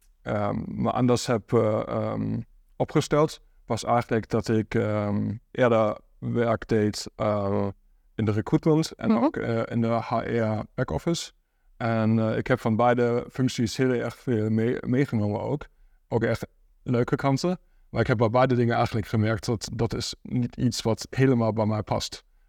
um, um, anders heb uh, um, opgesteld was eigenlijk dat ik um, eerder werk deed uh, in de recruitment en mm-hmm. ook uh, in de HR back office. En uh, ik heb van beide functies heel erg veel mee- meegenomen ook. Ook echt leuke kansen. Maar ik heb bij beide dingen eigenlijk gemerkt dat dat is niet iets wat helemaal bij mij past.